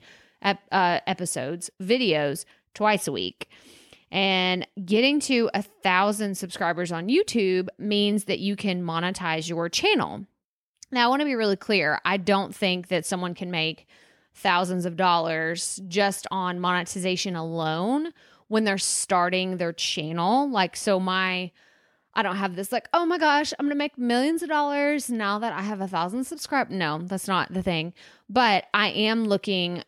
uh, episodes, videos twice a week. And getting to a thousand subscribers on YouTube means that you can monetize your channel. Now, I want to be really clear. I don't think that someone can make thousands of dollars just on monetization alone when they're starting their channel. Like, so my. I don't have this, like, oh my gosh, I'm gonna make millions of dollars now that I have a thousand subscribers. No, that's not the thing. But I am looking